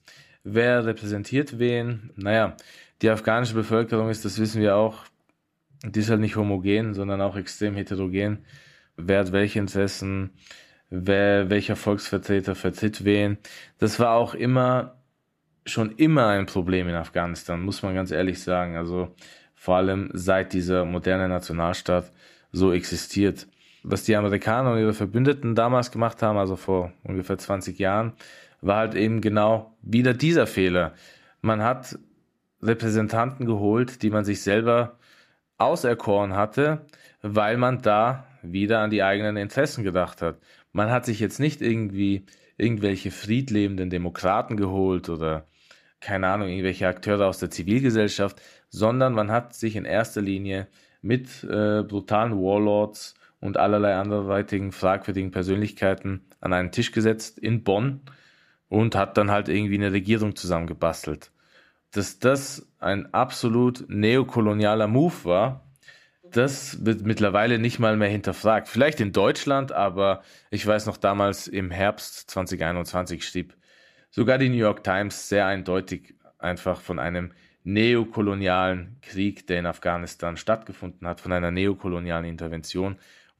wer repräsentiert wen? Naja, die afghanische Bevölkerung ist, das wissen wir auch die ist halt nicht homogen, sondern auch extrem heterogen. Wer hat welche Interessen? Wer, welcher Volksvertreter vertritt wen? Das war auch immer schon immer ein Problem in Afghanistan, muss man ganz ehrlich sagen. Also vor allem seit dieser moderne Nationalstaat so existiert. Was die Amerikaner und ihre Verbündeten damals gemacht haben, also vor ungefähr 20 Jahren, war halt eben genau wieder dieser Fehler. Man hat Repräsentanten geholt, die man sich selber auserkoren hatte, weil man da wieder an die eigenen Interessen gedacht hat. Man hat sich jetzt nicht irgendwie irgendwelche friedlebenden Demokraten geholt oder keine Ahnung, irgendwelche Akteure aus der Zivilgesellschaft, sondern man hat sich in erster Linie mit äh, brutalen Warlords und allerlei anderweitigen fragwürdigen Persönlichkeiten an einen Tisch gesetzt in Bonn und hat dann halt irgendwie eine Regierung zusammengebastelt. Dass das ein absolut neokolonialer Move war, das wird mittlerweile nicht mal mehr hinterfragt. Vielleicht in Deutschland, aber ich weiß noch damals, im Herbst 2021 schrieb sogar die New York Times sehr eindeutig einfach von einem neokolonialen Krieg, der in Afghanistan stattgefunden hat, von einer neokolonialen Intervention.